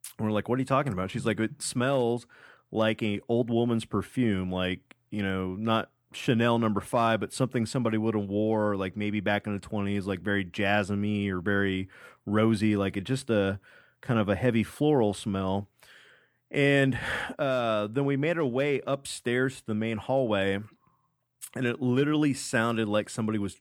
And we're like, what are you talking about? She's like, it smells like a old woman's perfume, like, you know, not Chanel number no. five, but something somebody would have wore, like maybe back in the twenties, like very jasmy or very rosy, like it just a kind of a heavy floral smell. And uh, then we made our way upstairs to the main hallway, and it literally sounded like somebody was